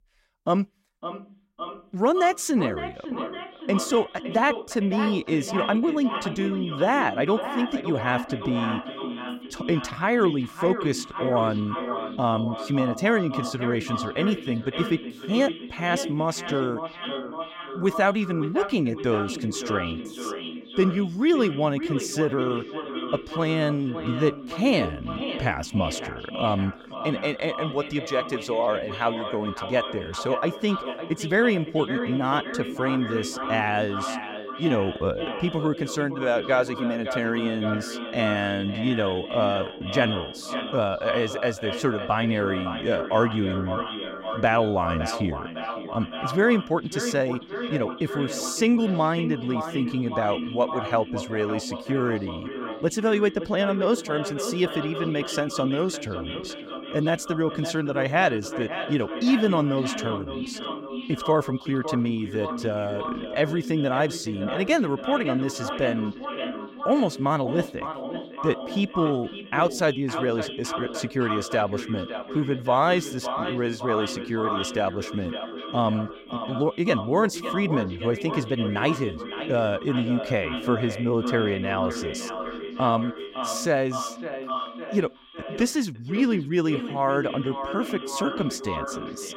Um, run that scenario. And so that to me is, you know, I'm willing to do that. I don't think that you have to be t- entirely focused on um, humanitarian considerations or anything. But if it can't pass muster without even looking at those constraints, then you really want to consider. A plan that can pass muster um, and, and, and what the objectives are and how you're going to get there. So I think it's very important not to frame this as, you know, uh, people who are concerned about Gaza humanitarians and, you know, uh, generals uh, as, as the sort of binary uh, arguing battle lines here. Um, it's very important to say, you know, if we're single mindedly thinking about what would help Israeli security let's evaluate the plan on those terms and see if it even makes sense on those terms. and that's the real concern that i had is that, you know, even on those terms, it's far from clear to me that uh, everything that i've seen, and again, the reporting on this has been almost monolithic, that people outside the israeli security establishment who've advised this israeli security establishment, um, again, lawrence friedman, who i think has been knighted uh, in the uk for his military analysis, um says, you know, this is really, really hard under perfect circumstances,